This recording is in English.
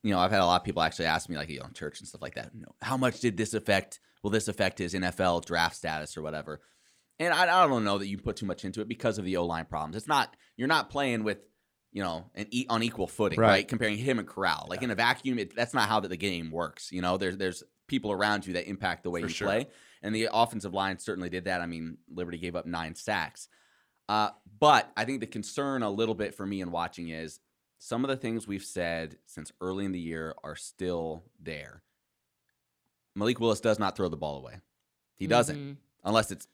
know I've had a lot of people actually ask me like you know church and stuff like that you know, how much did this affect will this affect his NFL draft status or whatever and I don't know that you put too much into it because of the O line problems it's not you're not playing with you know an unequal footing right, right? comparing him and Corral like yeah. in a vacuum it, that's not how that the game works you know there's there's people around you that impact the way for you sure. play and the offensive line certainly did that I mean Liberty gave up nine sacks uh, but I think the concern a little bit for me in watching is, some of the things we've said since early in the year are still there. Malik Willis does not throw the ball away; he doesn't, mm-hmm. unless it's